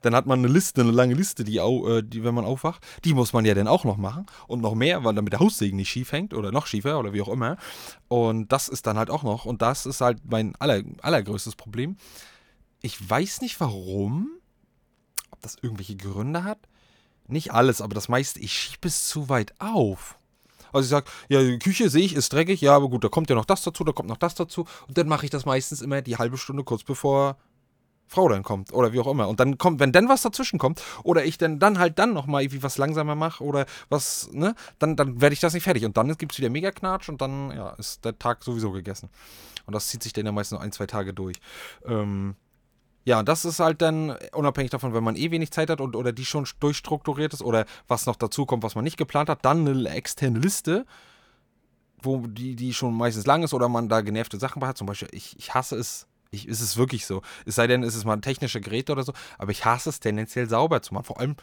dann hat man eine Liste, eine lange Liste, die, die wenn man aufwacht, die muss man ja dann auch noch machen und noch mehr, weil damit der Haussegen nicht schief hängt oder noch schiefer oder wie auch immer und das ist dann halt auch noch und das ist halt mein aller, allergrößtes Problem. Ich weiß nicht warum, ob das irgendwelche Gründe hat. Nicht alles, aber das meiste. Ich schiebe es zu weit auf. Also ich sag, ja, die Küche sehe ich ist dreckig, ja, aber gut, da kommt ja noch das dazu, da kommt noch das dazu und dann mache ich das meistens immer die halbe Stunde kurz bevor Frau dann kommt oder wie auch immer und dann kommt, wenn dann was dazwischen kommt oder ich denn dann halt dann noch mal irgendwie was langsamer mache oder was, ne, dann dann werde ich das nicht fertig und dann gibt es wieder mega Knatsch und dann ja, ist der Tag sowieso gegessen. Und das zieht sich dann ja meistens nur ein, zwei Tage durch. Ähm ja, das ist halt dann unabhängig davon, wenn man eh wenig Zeit hat und oder die schon durchstrukturiert ist oder was noch dazu kommt, was man nicht geplant hat, dann eine externe Liste, wo die, die schon meistens lang ist oder man da genervte Sachen bei hat. Zum Beispiel, ich, ich hasse es, ich, ist es wirklich so. Es sei denn, ist es ist mal technische Geräte oder so, aber ich hasse es tendenziell sauber zu machen. Vor allem